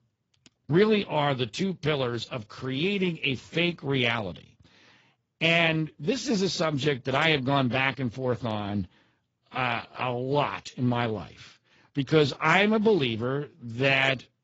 really are the two pillars of creating a fake reality. And this is a subject that I have gone back and forth on uh, a lot in my life because I'm a believer that